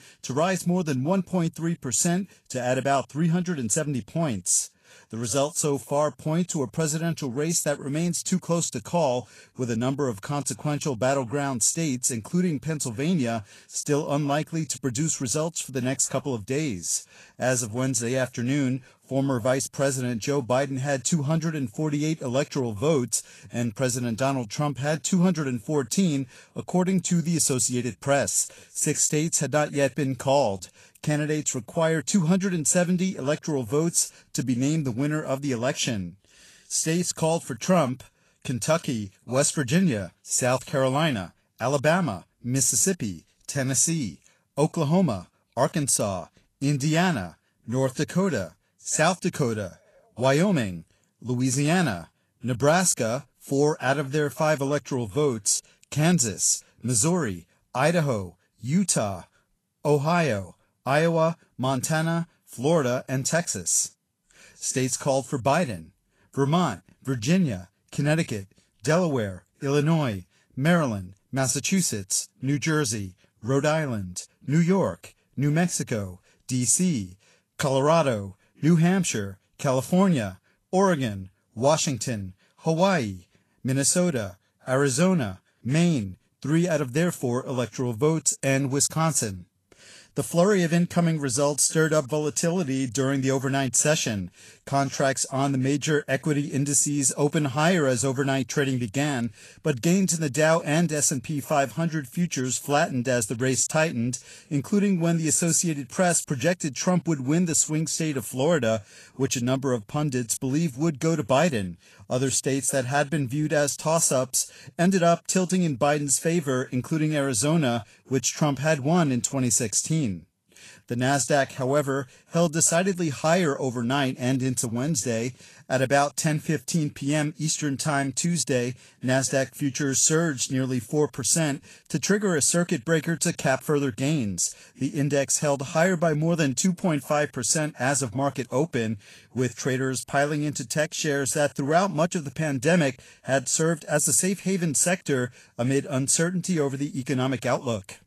to rise more than 1.3% to add about 370 points the results so far point to a presidential race that remains too close to call, with a number of consequential battleground states, including Pennsylvania, still unlikely to produce results for the next couple of days. As of Wednesday afternoon, Former Vice President Joe Biden had 248 electoral votes, and President Donald Trump had 214, according to the Associated Press. Six states had not yet been called. Candidates require 270 electoral votes to be named the winner of the election. States called for Trump Kentucky, West Virginia, South Carolina, Alabama, Mississippi, Tennessee, Oklahoma, Arkansas, Indiana, North Dakota. South Dakota, Wyoming, Louisiana, Nebraska, 4 out of their 5 electoral votes, Kansas, Missouri, Idaho, Utah, Ohio, Iowa, Montana, Florida, and Texas. States called for Biden: Vermont, Virginia, Connecticut, Delaware, Illinois, Maryland, Massachusetts, New Jersey, Rhode Island, New York, New Mexico, D.C., Colorado, New Hampshire, California, Oregon, Washington, Hawaii, Minnesota, Arizona, Maine, three out of their four electoral votes, and Wisconsin. The flurry of incoming results stirred up volatility during the overnight session. Contracts on the major equity indices opened higher as overnight trading began, but gains in the Dow and S&P 500 futures flattened as the race tightened, including when the Associated Press projected Trump would win the swing state of Florida, which a number of pundits believe would go to Biden. Other states that had been viewed as toss-ups ended up tilting in Biden's favor, including Arizona, which Trump had won in 2016. The Nasdaq, however, held decidedly higher overnight and into Wednesday. At about 10:15 p.m. Eastern Time Tuesday, Nasdaq futures surged nearly 4% to trigger a circuit breaker to cap further gains. The index held higher by more than 2.5% as of market open, with traders piling into tech shares that throughout much of the pandemic had served as a safe haven sector amid uncertainty over the economic outlook.